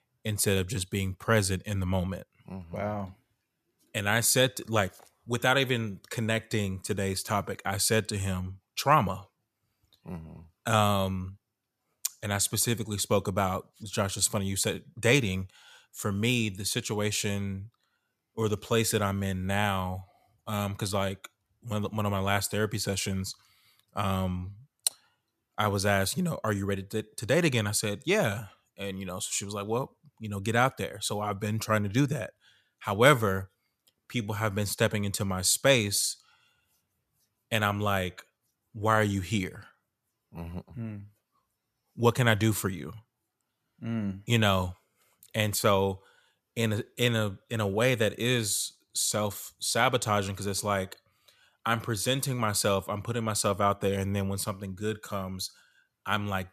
instead of just being present in the moment? Wow. Mm-hmm. And I said, to, like, without even connecting today's topic, I said to him, Trauma. Mm-hmm. Um, And I specifically spoke about, Josh, it's funny you said dating. For me, the situation or the place that I'm in now, because, um, like, one of the, one of my last therapy sessions, um, I was asked, you know, are you ready to, to date again? I said, yeah. And you know, so she was like, well, you know, get out there. So I've been trying to do that. However, people have been stepping into my space, and I'm like, why are you here? Mm-hmm. Mm. What can I do for you? Mm. You know, and so in a, in a in a way that is. Self sabotaging because it's like I'm presenting myself, I'm putting myself out there, and then when something good comes, I'm like